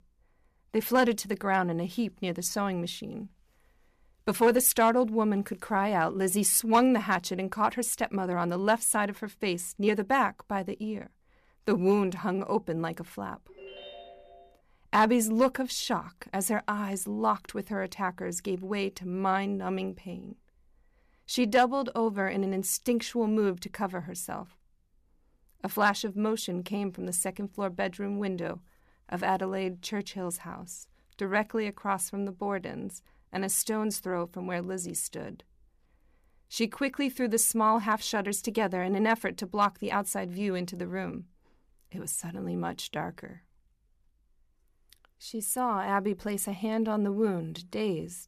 They flooded to the ground in a heap near the sewing machine. Before the startled woman could cry out, Lizzie swung the hatchet and caught her stepmother on the left side of her face near the back by the ear. The wound hung open like a flap. Abby's look of shock as her eyes locked with her attackers gave way to mind numbing pain. She doubled over in an instinctual move to cover herself. A flash of motion came from the second floor bedroom window. Of Adelaide Churchill's house, directly across from the Borden's and a stone's throw from where Lizzie stood. She quickly threw the small half shutters together in an effort to block the outside view into the room. It was suddenly much darker. She saw Abby place a hand on the wound,